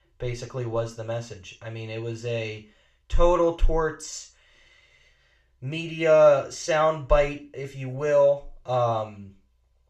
basically was the message i mean it was a total torts media sound bite if you will um,